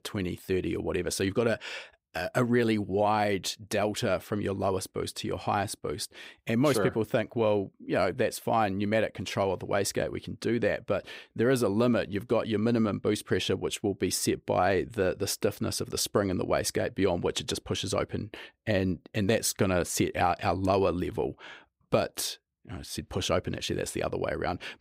20, 30 or whatever. So you've got to a really wide delta from your lowest boost to your highest boost and most sure. people think well you know that's fine pneumatic control of the wastegate we can do that but there is a limit you've got your minimum boost pressure which will be set by the the stiffness of the spring in the wastegate beyond which it just pushes open and and that's going to set our our lower level but I said push open, actually that's the other way around.